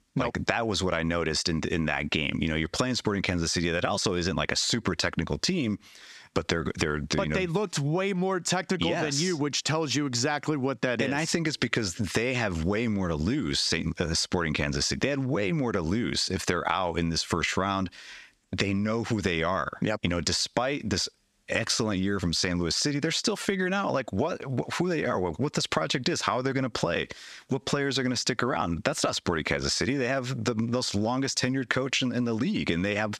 Like nope. that was what I noticed in in that game. You know, you're playing Sporting Kansas City. That also isn't like a super technical team, but they're they're, they're but you know, they looked way more technical yes. than you, which tells you exactly what that and is. And I think it's because they have way more to lose. Saint, uh, Sporting Kansas City. They had way more to lose if they're out in this first round. They know who they are. Yep. You know, despite this excellent year from St. Louis City, they're still figuring out like what wh- who they are, what what this project is, how they're going to play. What players are going to stick around? That's not Sporty Kansas City. They have the most longest tenured coach in, in the league, and they have